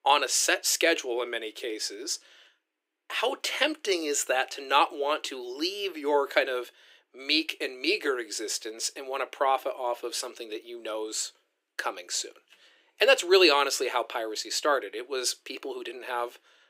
on a set schedule in many cases, how tempting is that to not want to leave your kind of Meek and meager existence, and want to profit off of something that you know's coming soon, and that's really honestly how piracy started. It was people who didn't have,